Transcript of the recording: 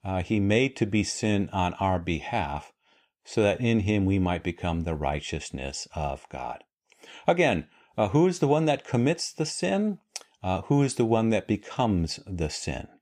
uh, he made to be sin on our behalf so that in him we might become the righteousness of God. Again, uh, who is the one that commits the sin? Uh, Who is the one that becomes the sin?